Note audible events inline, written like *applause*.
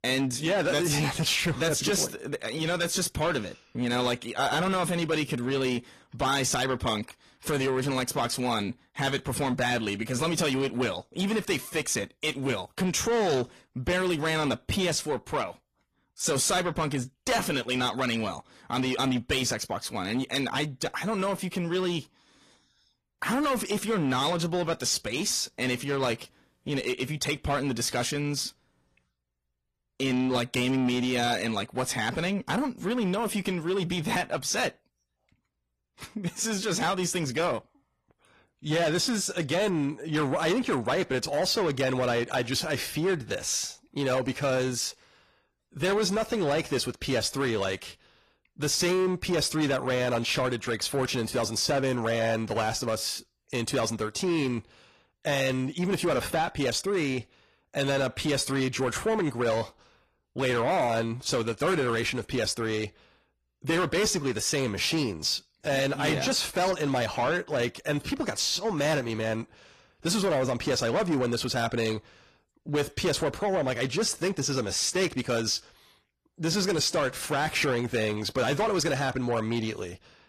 And yeah, that, that's yeah, that's true. That's, that's just you know that's just part of it. You know, like I, I don't know if anybody could really buy Cyberpunk for the original xbox one have it perform badly because let me tell you it will even if they fix it it will control barely ran on the ps4 pro so cyberpunk is definitely not running well on the on the base xbox one and and i, I don't know if you can really i don't know if, if you're knowledgeable about the space and if you're like you know if you take part in the discussions in like gaming media and like what's happening i don't really know if you can really be that upset *laughs* this is just how these things go. Yeah, this is again, you're I think you're right, but it's also again what I, I just I feared this, you know, because there was nothing like this with PS3 like the same PS3 that ran Uncharted Drake's Fortune in 2007 ran The Last of Us in 2013 and even if you had a fat PS3 and then a PS3 George Foreman grill later on, so the third iteration of PS3, they were basically the same machines and yeah. i just felt in my heart like and people got so mad at me man this was when i was on ps i love you when this was happening with ps4 pro where i'm like i just think this is a mistake because this is going to start fracturing things but i thought it was going to happen more immediately